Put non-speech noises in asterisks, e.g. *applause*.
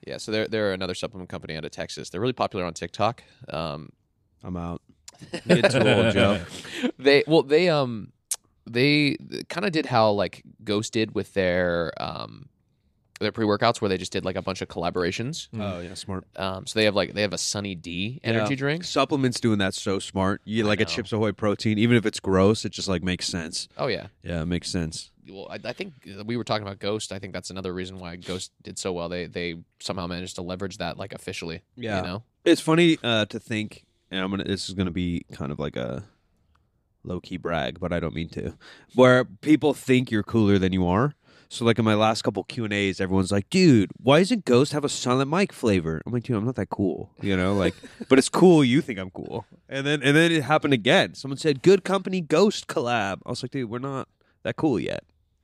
Yeah, so they're they're another supplement company out of Texas. They're really popular on TikTok. Um, I'm out. It's *laughs* *too old* Joe. *laughs* they well they um they kind of did how like ghost did with their um their pre-workouts where they just did like a bunch of collaborations mm. oh yeah smart um, so they have like they have a sunny d energy yeah. drink supplements doing that so smart yeah like know. a chips ahoy protein even if it's gross it just like makes sense oh yeah yeah it makes sense well I, I think we were talking about ghost i think that's another reason why ghost did so well they they somehow managed to leverage that like officially yeah you know it's funny uh to think and i'm gonna this is gonna be kind of like a low-key brag but i don't mean to where people think you're cooler than you are so like in my last couple q and a's everyone's like dude why doesn't ghost have a silent mic flavor i'm like dude i'm not that cool you know like *laughs* but it's cool you think i'm cool and then and then it happened again someone said good company ghost collab i was like dude we're not that cool yet